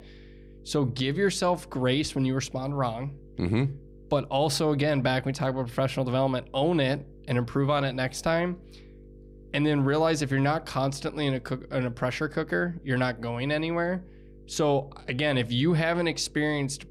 So give yourself grace when you respond wrong, mm-hmm. but also again back when we talk about professional development, own it and improve on it next time, and then realize if you're not constantly in a cook, in a pressure cooker, you're not going anywhere. So again, if you haven't experienced